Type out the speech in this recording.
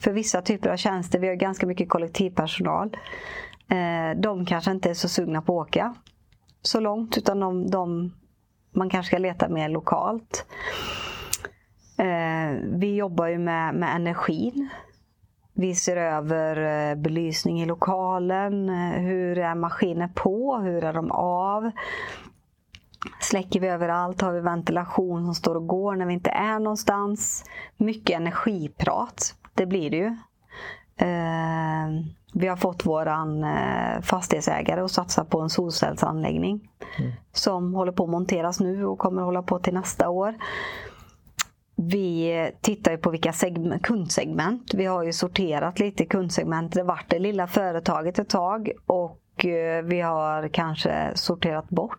För vissa typer av tjänster, vi har ganska mycket kollektivpersonal, de kanske inte är så sugna på att åka så långt, utan de, de, man kanske ska leta mer lokalt. Eh, vi jobbar ju med, med energin. Vi ser över eh, belysning i lokalen. Hur är maskiner på? Hur är de av? Släcker vi överallt? Har vi ventilation som står och går när vi inte är någonstans? Mycket energiprat, det blir det ju. Eh, vi har fått våran fastighetsägare att satsa på en solcellsanläggning mm. som håller på att monteras nu och kommer hålla på till nästa år. Vi tittar ju på vilka segment, kundsegment. Vi har ju sorterat lite kundsegment. Det var det lilla företaget ett tag och vi har kanske sorterat